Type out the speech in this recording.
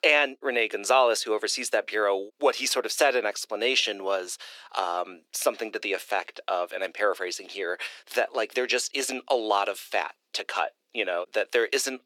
and Renee Gonzalez, who oversees that bureau, what he sort of said in explanation was um, something to the effect of, and I'm paraphrasing here, that like there just isn't a lot of fat to cut. You know, that there isn't